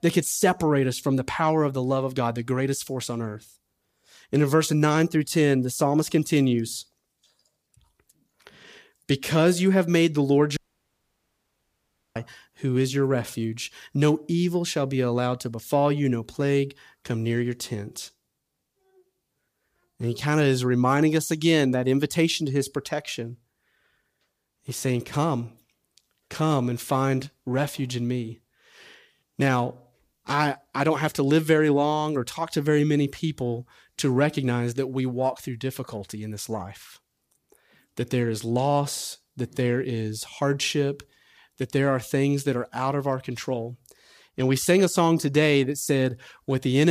that could separate us from the power of the love of God, the greatest force on earth. And in verse 9 through 10, the psalmist continues Because you have made the Lord your High, who is your refuge, no evil shall be allowed to befall you, no plague come near your tent and he kind of is reminding us again that invitation to his protection he's saying come come and find refuge in me now I, I don't have to live very long or talk to very many people to recognize that we walk through difficulty in this life that there is loss that there is hardship that there are things that are out of our control and we sing a song today that said what the